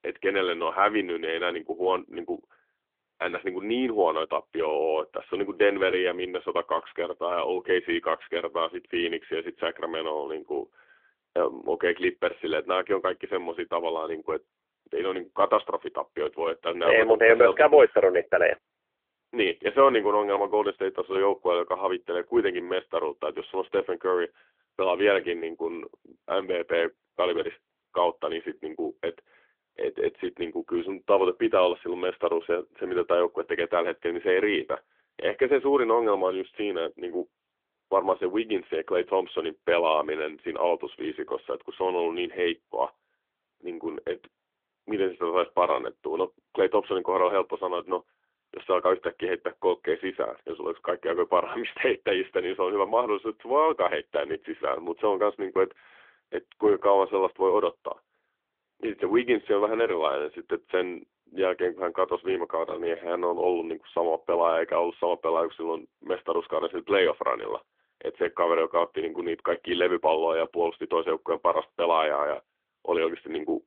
että kenelle ne on hävinnyt, niin ei enää niin huono... Niin Nämä Niin, niin huonoja tappio on, tässä on Denveriä Denveri ja sota kaksi kertaa, ja OKC kaksi kertaa, sitten Phoenix sit niin ja sitten Sacramento, OK Clippersille, et nämäkin on kaikki semmoisia tavallaan, niin että et ei ole niin katastrofitappioita voi, että Ei, mutta ei myöskään sieltä. voittanut niitä pelejä. Niin, ja se on niin kuin, ongelma Golden State tasolla joukkueelle, joka havittelee kuitenkin mestaruutta, et jos sulla on Stephen Curry, pelaa vieläkin niin MVP-kaliberista kautta, niin sitten niin että että et niinku, kyllä sun tavoite pitää olla silloin mestaruus ja se, mitä tämä joukkue tekee tällä hetkellä, niin se ei riitä. Ja ehkä sen suurin ongelma on just siinä niinku, varmaan se Wigginsin ja Clay Thompsonin pelaaminen siinä aloitusviisikossa, että kun se on ollut niin heikkoa, niinku, että miten se sitä saisi parannettua. No Clay Thompsonin kohdalla on helppo sanoa, että no, jos se alkaa yhtäkkiä heittää kolkkeja sisään, ja sulla on kaikki parhaimmista heittäjistä, niin se on hyvä mahdollisuus, että se voi alkaa heittää niitä sisään. Mutta se on myös, niinku, että et kuinka kauan sellaista voi odottaa. Ja sit se Wiggins on vähän erilainen. Sitten, että sen jälkeen, kun hän katsoi viime kaudella, niin hän on ollut niin kuin sama pelaaja, eikä ollut sama pelaaja kuin silloin mestaruuskauden sillä playoff runilla. Että se kaveri, joka otti niin kuin niitä kaikki levypalloja ja puolusti toisen joukkueen parasta pelaajaa ja oli oikeasti niin kuin